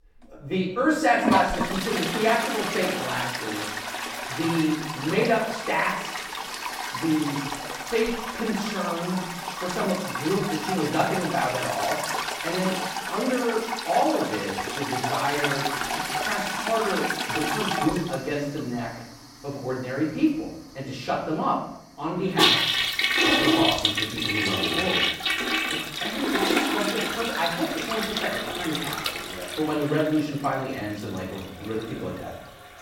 the ersatz glasses the completely the theatrical fake glasses the made up stats the fake concern for some group that she knows nothing about at all and then under all of it, the desire to press harder with her boot against the neck of ordinary people and to shut them up on behalf of her bosses, the people who run the world. Like every, that's just, that's the perfect. I hope that someone puts that in a time capsule yeah. for when the revolution finally ends and like we're rid of people like that.